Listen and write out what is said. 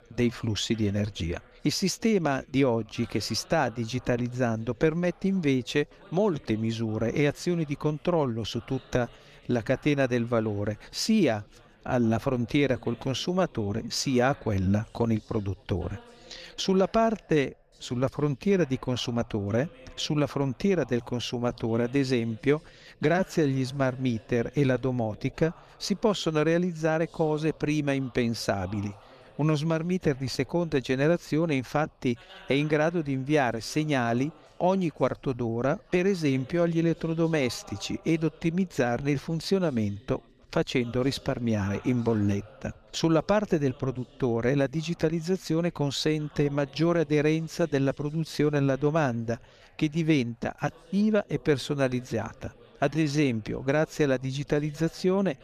dei flussi di energia. Il sistema di oggi che si sta digitalizzando permette invece molte misure e azioni di controllo su tutta la catena del valore, sia alla frontiera col consumatore, sia a quella con il produttore. Sulla parte sulla frontiera di consumatore. Sulla frontiera del consumatore, ad esempio, grazie agli smart meter e la domotica si possono realizzare cose prima impensabili. Uno smart meter di seconda generazione, infatti, è in grado di inviare segnali ogni quarto d'ora, per esempio, agli elettrodomestici, ed ottimizzarne il funzionamento facendo risparmiare in bolletta. Sulla parte del produttore, la digitalizzazione consente maggiore aderenza della produzione alla domanda, che diventa attiva e personalizzata. Ad esempio, grazie alla digitalizzazione,